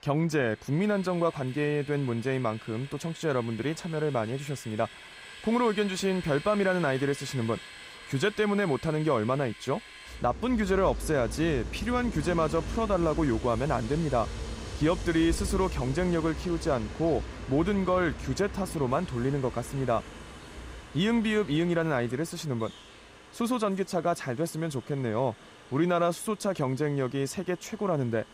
경제, 국민안정과 관계된 문제인 만큼 또 청취자 여러분들이 참여를 많이 해주셨습니다. 콩으로 의견 주신 별밤이라는 아이디를 쓰시는 분. 규제 때문에 못하는 게 얼마나 있죠? 나쁜 규제를 없애야지 필요한 규제마저 풀어달라고 요구하면 안 됩니다. 기업들이 스스로 경쟁력을 키우지 않고 모든 걸 규제 탓으로만 돌리는 것 같습니다. 이응비읍 00, 이응이라는 00, 아이디를 쓰시는 분. 수소 전기차가 잘 됐으면 좋겠네요. 우리나라 수소차 경쟁력이 세계 최고라는데